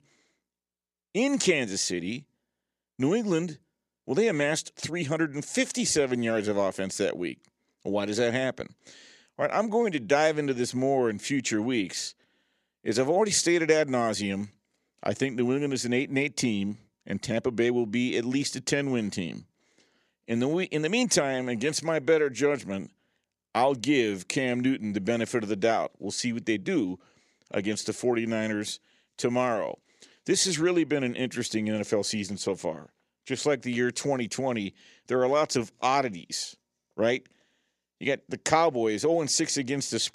in kansas city, new england, well, they amassed 357 yards of offense that week. why does that happen? All right, i'm going to dive into this more in future weeks. As I've already stated ad nauseum, I think New England is an 8 8 team and Tampa Bay will be at least a 10 win team. In the, in the meantime, against my better judgment, I'll give Cam Newton the benefit of the doubt. We'll see what they do against the 49ers tomorrow. This has really been an interesting NFL season so far. Just like the year 2020, there are lots of oddities, right? You got the Cowboys 0-6 against the